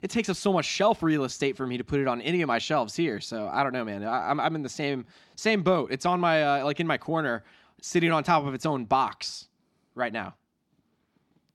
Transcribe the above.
it takes up so much shelf real estate for me to put it on any of my shelves here. So I don't know, man. I I'm, I'm in the same same boat. It's on my uh, like in my corner sitting on top of its own box right now.